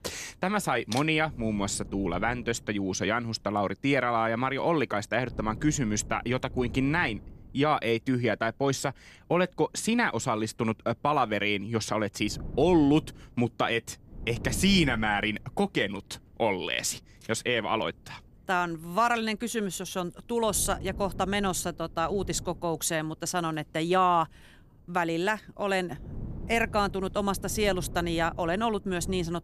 Tämä sai monia, muun muassa Tuula Väntöstä, Juuso Janhusta, Lauri Tieralaa ja Marjo Ollikaista ehdottamaan kysymystä, jota kuinkin näin. Ja ei tyhjää tai poissa. Oletko sinä osallistunut palaveriin, jossa olet siis ollut, mutta et ehkä siinä määrin kokenut olleesi? Jos Eeva aloittaa. Tämä on vaarallinen kysymys, jos on tulossa ja kohta menossa tota uutiskokoukseen, mutta sanon, että jaa, välillä olen erkaantunut omasta sielustani ja olen ollut myös niin